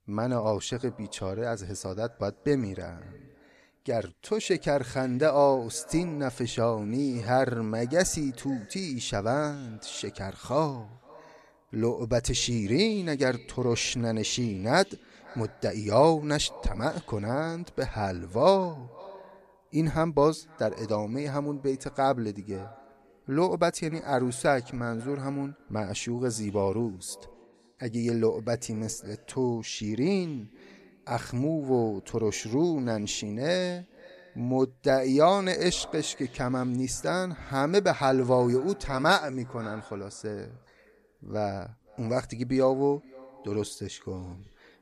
من عاشق بیچاره از حسادت باید بمیرم گر تو شکرخنده آستین نفشانی هر مگسی توتی شوند شکرخا. لعبت شیرین اگر ترش ننشیند مدعیانش تمع کنند به حلوا این هم باز در ادامه همون بیت قبل دیگه لعبت یعنی عروسک منظور همون معشوق زیباروست اگه یه لعبتی مثل تو شیرین اخمو و ترش رو ننشینه مدعیان عشقش که کمم هم نیستن همه به حلوای او طمع میکنن خلاصه و اون وقتی که بیا و درستش کن